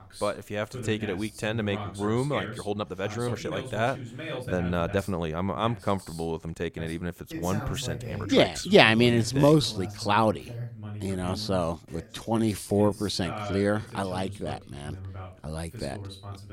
But if you have to take it at week ten to make room, like you're holding up the veg room or shit like that, then uh, definitely, I'm, I'm comfortable with them taking it, even if it's one percent amber. Trikes, yeah, yeah. I mean, it's thing. mostly cloudy, you know. So with twenty four percent clear, I like that, man. I like that